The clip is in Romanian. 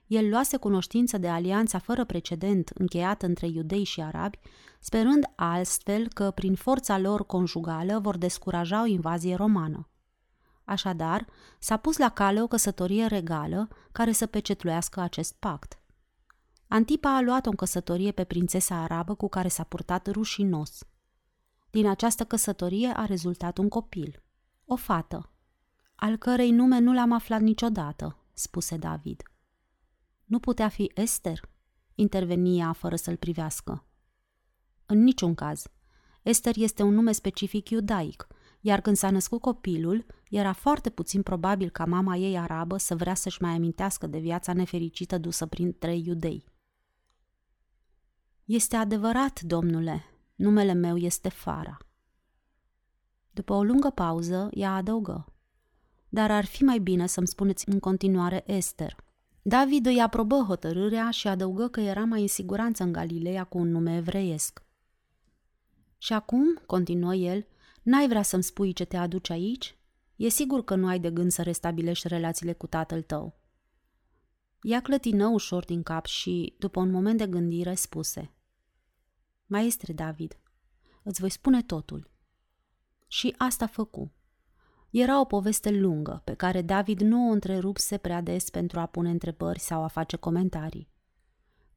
el luase cunoștință de alianța fără precedent încheiată între iudei și arabi, sperând astfel că prin forța lor conjugală vor descuraja o invazie romană. Așadar, s-a pus la cale o căsătorie regală care să pecetluiască acest pact. Antipa a luat o căsătorie pe prințesa arabă cu care s-a purtat rușinos. Din această căsătorie a rezultat un copil, o fată, al cărei nume nu l-am aflat niciodată, spuse David. Nu putea fi Esther? intervenia fără să-l privească. În niciun caz. Esther este un nume specific iudaic, iar când s-a născut copilul, era foarte puțin probabil ca mama ei arabă să vrea să-și mai amintească de viața nefericită dusă prin trei iudei. Este adevărat, domnule, numele meu este Fara. După o lungă pauză, ea adăugă. Dar ar fi mai bine să-mi spuneți în continuare Esther. David îi aprobă hotărârea și adăugă că era mai în siguranță în Galileea cu un nume evreiesc. Și acum, continuă el, N-ai vrea să-mi spui ce te aduce aici? E sigur că nu ai de gând să restabilești relațiile cu tatăl tău. Ea clătină ușor din cap și, după un moment de gândire, spuse Maestre David, îți voi spune totul. Și asta făcu. Era o poveste lungă, pe care David nu o întrerupse prea des pentru a pune întrebări sau a face comentarii.